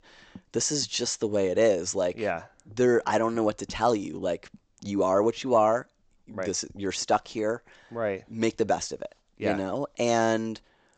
this is just the way it is. Like yeah. there I don't know what to tell you. Like you are what you are. Right. This you're stuck here. Right. Make the best of it. Yeah. You know? And